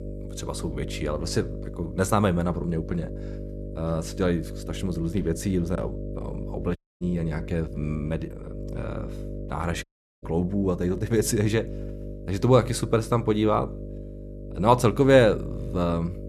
třeba jsou větší, ale prostě jako neznámé jména pro mě úplně. Co dělají strašně moc různých věcí, různé oblečení a nějaké medie, náhražky, kloubů a tady ty věci, takže, takže to bylo taky super se tam podívat. No a celkově v,